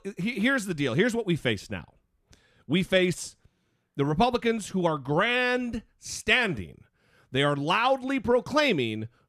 here's the deal. Here's what we face now. We face the Republicans who are grandstanding. They are loudly proclaiming,